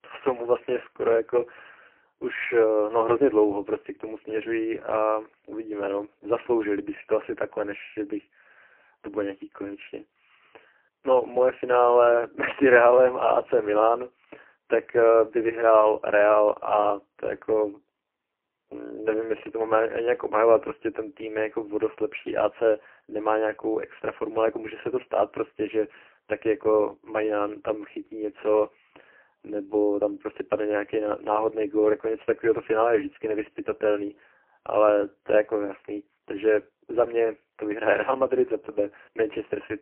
to tomu vlastně skoro jako už no hrozně dlouho prostě k tomu směřují a uvidíme no, zasloužili by si to asi takhle, než že bych to byl nějaký konečně. No moje finále mezi Reálem a AC Milan, tak by vyhrál Real a to jako nevím, jestli to máme nějak obhajovat, prostě ten tým je jako vodost lepší, AC nemá nějakou extra ale jako může se to stát prostě, že taky jako Milan tam chytí něco, nebo tam prostě padne nějaký náhodný gol, jako něco takového to finále je vždycky nevyspytatelný, ale to je jako jasný, takže za mě to vyhraje Real Madrid, za tebe Manchester